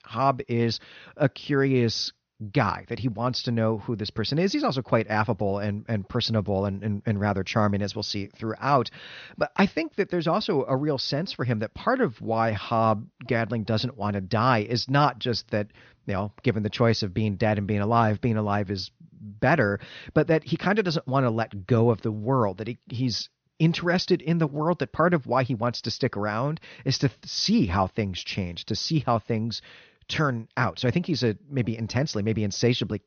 hob is a curious guy that he wants to know who this person is he's also quite affable and, and personable and, and, and rather charming as we'll see throughout but i think that there's also a real sense for him that part of why hob gadling doesn't want to die is not just that you know given the choice of being dead and being alive being alive is better but that he kind of doesn't want to let go of the world that he he's interested in the world that part of why he wants to stick around is to see how things change to see how things turn out so i think he's a maybe intensely maybe insatiably